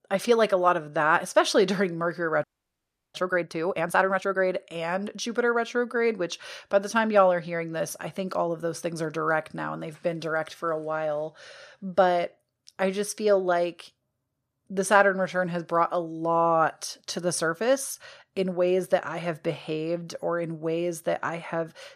I feel like a lot of that especially during Mercury retrograde too and Saturn retrograde and Jupiter retrograde which by the time y'all are hearing this I think all of those things are direct now and they've been direct for a while but I just feel like the Saturn return has brought a lot to the surface in ways that I have behaved, or in ways that I have